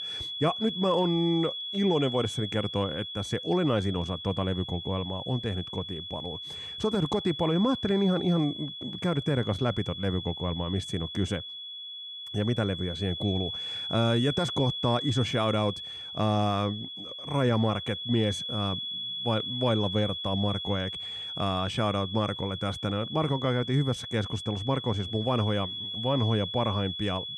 Ja nyt mä oon iloinen voidessani kertoa, että se olennaisin osa tuota levykokoelmaa on tehnyt kotiin Se on tehnyt kotiin ja mä ajattelin ihan, ihan käydä teidän kanssa läpi tuota levykokoelmaa, mistä siinä on kyse ja mitä levyjä siihen kuuluu. Ja tässä kohtaa iso shoutout, Rajamarket-mies, vailla vertaa Marko Eek. Shout out Markolle tästä. Markon kanssa käytiin hyvässä keskustelussa. Marko on siis mun vanhoja, vanhoja parhaimpia